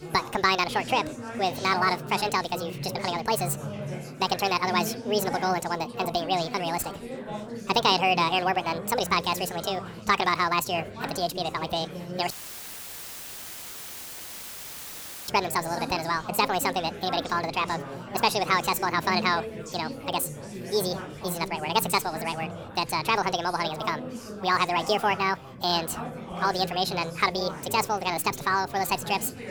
but combined on a short trip with not a lot of fresh intel because you've just been hunting other places that can turn that otherwise reasonable goal into one that ends up being really unrealistic I think I had heard uh, Aaron Warburton on somebody's podcast recently too talking about how last year at the THP they felt like they you know, we're spreading themselves a little bit thin as well. It's definitely something that anybody can fall into the trap of, especially with how accessible and how fun and how, you know, I guess, easy. Easy is not the right word. I guess accessible was the right word that uh, travel hunting and mobile hunting has become. We all have the right gear for it now, and all of the information on how to be successful, the kind of the steps to follow for those types of trips.